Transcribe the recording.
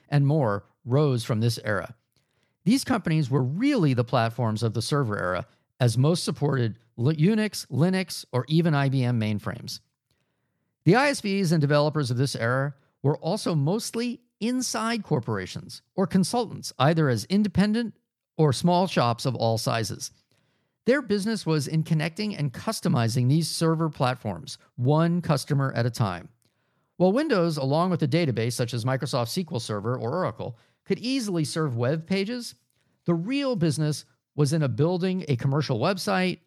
and more rose from this era. These companies were really the platforms of the server era, as most supported Unix, Linux, or even IBM mainframes. The ISVs and developers of this era were also mostly inside corporations or consultants, either as independent or small shops of all sizes. Their business was in connecting and customizing these server platforms, one customer at a time. While Windows, along with a database such as Microsoft SQL Server or Oracle, could easily serve web pages, the real business was in a building a commercial website,